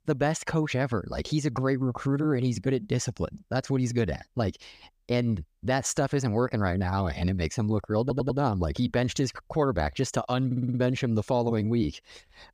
the best coach ever. Like he's a great recruiter and he's good at discipline. That's what he's good at. Like, and that stuff isn't working right now, and it makes him look real dumb. Like he benched his quarterback just to unbench him the following week.